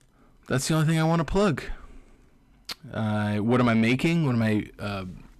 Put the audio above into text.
that's the only thing i want to plug uh, what am i making what am i